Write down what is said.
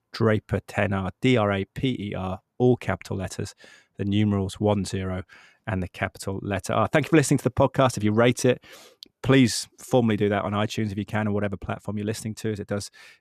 Draper10R, D R A P E R, all capital letters, the numerals 10 and the capital letter R. Thank you for listening to the podcast. If you rate it, please formally do that on iTunes if you can, or whatever platform you're listening to, as it does